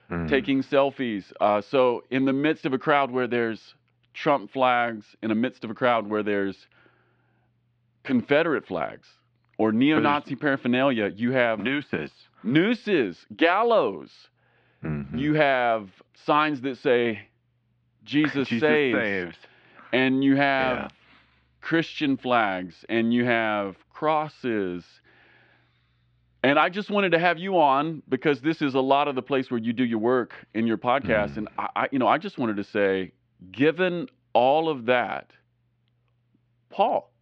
taking selfies. Uh, so in the midst of a crowd where there's Trump flags, in the midst of a crowd where there's Confederate flags or neo-Nazi Cruz. paraphernalia, you have nooses, nooses, gallows. Mm-hmm. You have signs that say "Jesus, Jesus saves. saves," and you have yeah. Christian flags and you have crosses. And I just wanted to have you on because this is a lot of the place where you do your work in your podcast. Mm. And I, I, you know, I just wanted to say, given all of that, Paul,